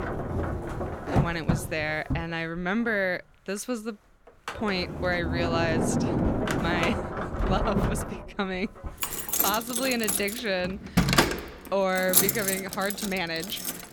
from when it was there. And I remember this was the point where I realized my love was becoming possibly an addiction or becoming hard to manage